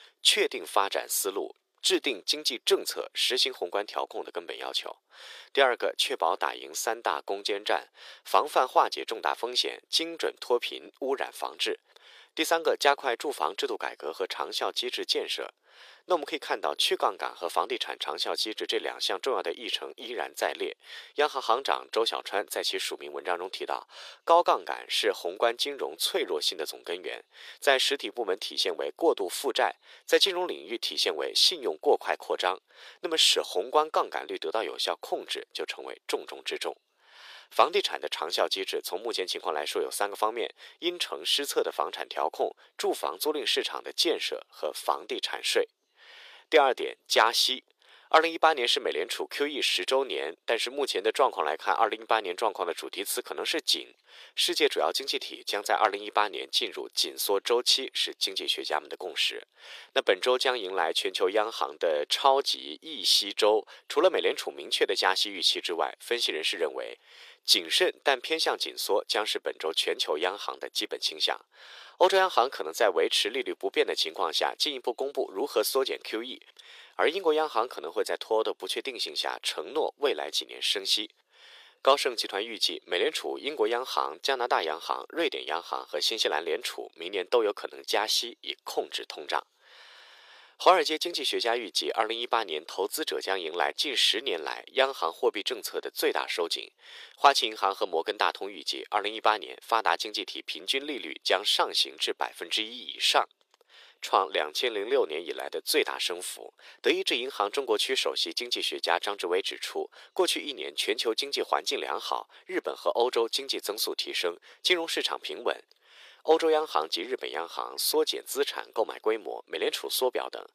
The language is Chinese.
确定发展思路。制定经济政策、实行宏观调控的根本要求；第二个，确保打赢三大攻坚战，防范化解重大风险、精准脱贫、污染防治；第三个，加快住房制度改革和长效机制建设。那我们可以看到，去杠杆和房地产长效机制这两项重要的议程依然在列。央行行长周小川在其署名文章中提到，高杠杆是宏观金融脆弱性的总根源，在实体部门体现为过度负债，在金融领域体现为信用过快扩张。那么，使宏观杠杆率得到有效控制就成为重中之重。房地产的长效机制，从目前情况来说，有三个方面：因城施策的房产调控、住房租赁市场的建设和房地产税。第二点，加息。二零一八年是美联储 QE 十周年，但是目前的状况来看，二零一八年状况的主题词可能是紧。世界主要经济体将在二零一八年进入紧缩周期，是经济学家们的共识。那本周将迎来全球央行的超级议息周。除了美联储明确的加息预期之外，分析人士认为，谨慎但偏向紧缩将是本周全球央行的基本倾向。欧洲央行可能在维持利率不变的情况下，进一步公布如何缩减 QE。而英国央行可能会在脱欧的不确定性下承诺未来几年升息。高盛集团预计，美联储、英国央行、加拿大央行、瑞典央行和新西兰联储明年都有可能加息以控制通胀。华尔街经济学家预计，二零一八年投资者将迎来近十年来央行货币政策的最大收紧。花旗银行和摩根大通预计，二零一八年发达经济体平均利率将上行至百分之一以上。创两千零六年以来的最大升幅。德意志银行中国区首席经济学家张志伟指出，过去一年全球经济环境良好，日本和欧洲经济增速提升，金融市场平稳，欧洲央行及日本央行缩减资产购买规模，美联储缩表等